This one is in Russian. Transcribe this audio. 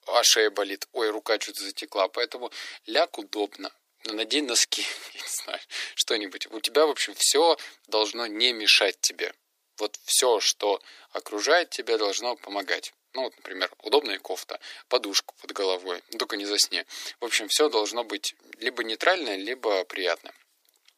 а шея болит, ой, рука что-то затекла. Поэтому ляг удобно, надень носки, я не знаю, что-нибудь. У тебя, в общем, все должно не мешать тебе. Вот все, что окружает тебя, должно помогать. Ну, вот, например, удобная кофта, подушку под головой, только не засне. В общем, все должно быть либо нейтральное, либо приятное.